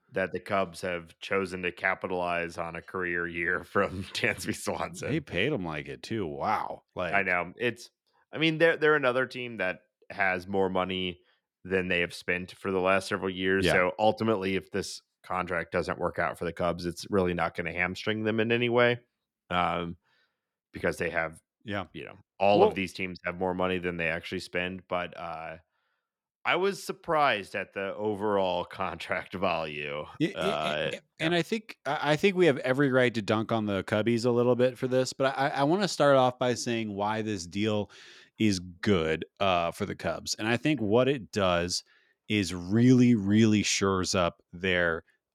that the Cubs have chosen to capitalize on a career year from Dansby Swanson. they paid him like it too. Wow. Like I know it's. I mean, they're they're another team that has more money than they have spent for the last several years. Yeah. So ultimately, if this contract doesn't work out for the Cubs, it's really not going to hamstring them in any way, um, because they have. Yeah, you know, all Whoa. of these teams have more money than they actually spend. But uh, I was surprised at the overall contract value. It, uh, it, it, yeah. And I think I think we have every right to dunk on the Cubbies a little bit for this. But I, I want to start off by saying why this deal is good uh, for the Cubs. And I think what it does is really, really shores up their